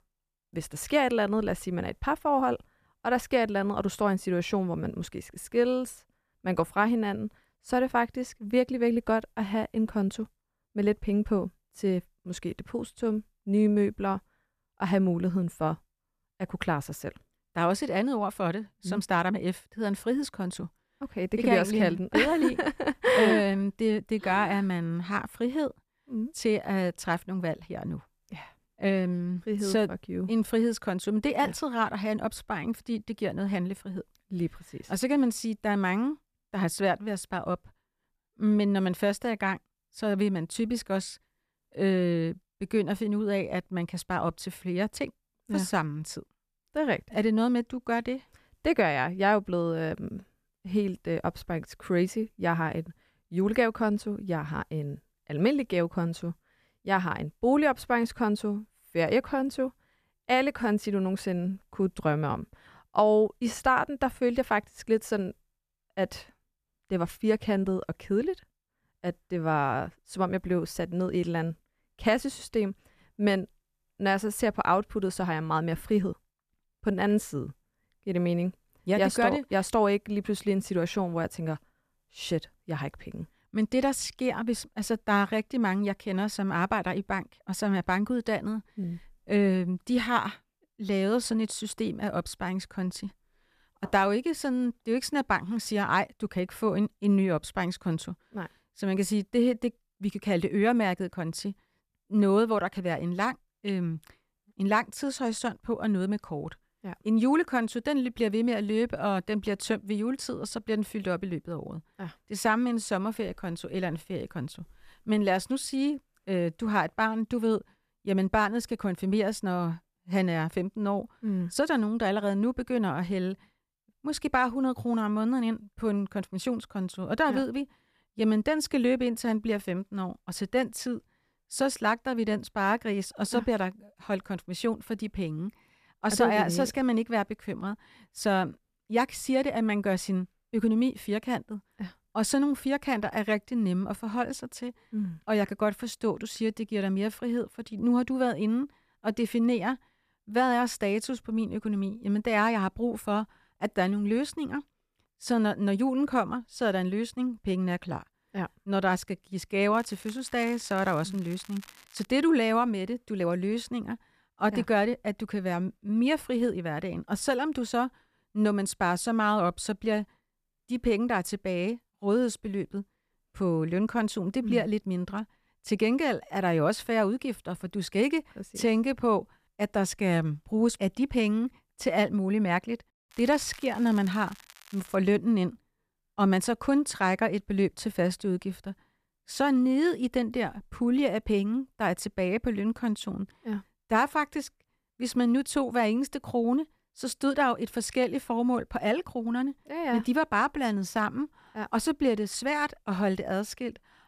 hvis der sker et eller andet, lad os sige, man er et par forhold, og der sker et eller andet, og du står i en situation, hvor man måske skal skilles, man går fra hinanden, så er det faktisk virkelig, virkelig godt at have en konto med lidt penge på til måske depositum, nye møbler, og have muligheden for at kunne klare sig selv. Der er også et andet ord for det, mm. som starter med F. Det hedder en frihedskonto. Okay, det kan, det kan vi, vi også kalde en den. øhm, det, det gør, at man har frihed mm. til at træffe nogle valg her og nu. Ja. Øhm, så give. en frihedskonto. Men det er altid okay. rart at have en opsparing, fordi det giver noget handlefrihed. Lige præcis. Og så kan man sige, at der er mange, der har svært ved at spare op. Men når man først er i gang, så vil man typisk også øh, begynde at finde ud af, at man kan spare op til flere ting for ja. samme tid. Det er rigtigt. Er det noget med, at du gør det? Det gør jeg. Jeg er jo blevet øh, helt øh, crazy. Jeg har en julegavekonto, jeg har en almindelig gavekonto, jeg har en boligopsparingskonto, feriekonto, alle konti, du nogensinde kunne drømme om. Og i starten, der følte jeg faktisk lidt sådan, at det var firkantet og kedeligt. At det var som om, jeg blev sat ned i et eller andet kassesystem. Men når jeg så ser på outputtet, så har jeg meget mere frihed på den anden side giver det mening. Ja, det jeg gør står, det. Jeg står ikke lige pludselig i en situation, hvor jeg tænker shit, jeg har ikke penge. Men det der sker, hvis altså der er rigtig mange jeg kender, som arbejder i bank og som er bankuddannede, mm. øhm, de har lavet sådan et system af opsparingskonti. Og der er jo ikke sådan det er jo ikke sådan, at banken siger ej, du kan ikke få en en ny opsparingskonto. Så man kan sige, det det vi kan kalde øremærkede konti, noget hvor der kan være en lang øhm, en lang tidshorisont på og noget med kort. Ja. En julekonto den bliver ved med at løbe, og den bliver tømt ved juletid, og så bliver den fyldt op i løbet af året. Ja. Det samme med en sommerferiekonto eller en feriekonto. Men lad os nu sige, øh, du har et barn. Du ved, jamen barnet skal konfirmeres, når han er 15 år. Mm. Så er der nogen, der allerede nu begynder at hælde måske bare 100 kroner om måneden ind på en konfirmationskonto. Og der ja. ved vi, at den skal løbe ind, til han bliver 15 år. Og til den tid, så slagter vi den sparegris, og så ja. bliver der holdt konfirmation for de penge. Og så, er, så skal man ikke være bekymret. Så jeg siger det, at man gør sin økonomi firkantet. Ja. Og sådan nogle firkanter er rigtig nemme at forholde sig til. Mm. Og jeg kan godt forstå, at du siger, at det giver dig mere frihed, fordi nu har du været inde og definerer, hvad er status på min økonomi? Jamen det er, at jeg har brug for, at der er nogle løsninger. Så når, når julen kommer, så er der en løsning. Pengene er klar. Ja. Når der skal give gaver til fødselsdage, så er der mm. også en løsning. Så det du laver med det, du laver løsninger, og det ja. gør det, at du kan være mere frihed i hverdagen, og selvom du så, når man sparer så meget op, så bliver de penge, der er tilbage, rådighedsbeløbet på lønkonsum, det bliver mm. lidt mindre. Til gengæld er der jo også færre udgifter, for du skal ikke Præcis. tænke på, at der skal bruges af de penge til alt muligt mærkeligt. Det, der sker, når man har for lønnen ind, og man så kun trækker et beløb til faste udgifter, så nede i den der pulje af penge, der er tilbage på ja. Der er faktisk, hvis man nu tog hver eneste krone, så stod der jo et forskelligt formål på alle kronerne, ja, ja. men de var bare blandet sammen, ja. og så bliver det svært at holde det adskilt, det